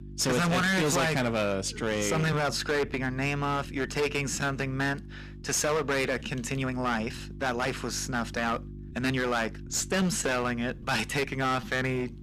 So, it's, I'm wondering it was like, like kind of a straight something about scraping your name off. You're taking something meant to celebrate a continuing life. That life was snuffed out. And then you're like, stem selling it by taking off any